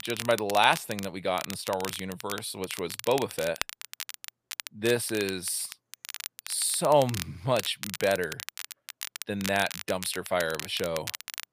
judging by the last thing that we got in the star wars universe which was boba fett this is so much better than that dumpster fire of a show